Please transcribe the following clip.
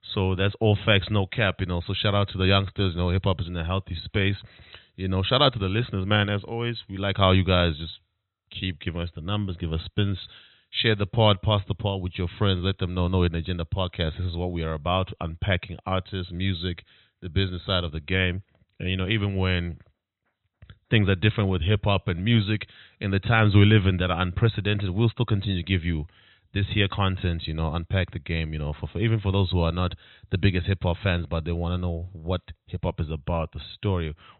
So that's all facts, no cap, you know. So shout out to the youngsters, you know, hip hop is in a healthy space, you know. Shout out to the listeners, man. As always, we like how you guys just keep giving us the numbers, give us spins, share the pod, pass the pod with your friends, let them know. Know in Agenda Podcast, this is what we are about: unpacking artists, music. The business side of the game, and you know, even when things are different with hip hop and music in the times we live in that are unprecedented, we'll still continue to give you this here content. You know, unpack the game. You know, for, for even for those who are not the biggest hip hop fans, but they want to know what hip hop is about, the story,